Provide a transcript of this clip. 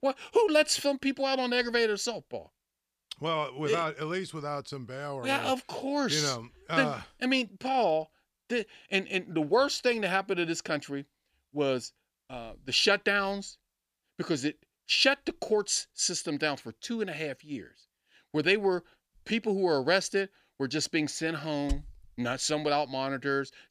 Why, who lets some people out on aggravated assault? Paul. Well, without it, at least without some bail or yeah, of course. You know, uh, then, I mean, Paul. The, and and the worst thing that happened to this country was uh, the shutdowns, because it shut the courts system down for two and a half years, where they were people who were arrested were just being sent home, not some without monitors